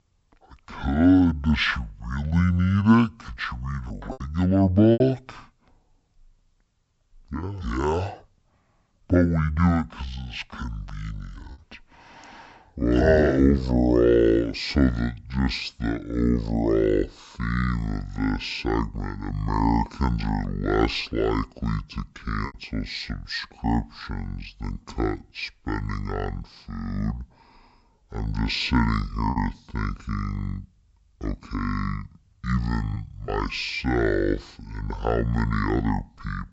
I could. Does she really need it? Could she read a regular book? Yeah. Yeah. But we do it because it's convenient. Well, um, the overall, so the, just the overall theme of this segment Americans are less likely to cancel subscriptions than cut spending on food. I'm just sitting here thinking, okay, even myself and how many other